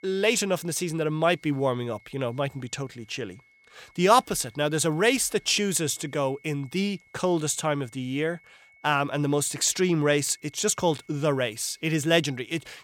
late enough in the season that it might be warming up you know it mightn't be totally chilly the opposite now there's a race that chooses to go in the coldest time of the year um, and the most extreme race it's just called the race it is legendary it,